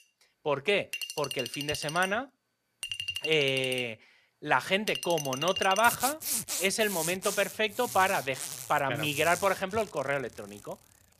¿Por qué? Porque el fin de semana eh, la gente como no trabaja... Es el momento perfecto para, de, para claro. migrar, por ejemplo, el correo electrónico.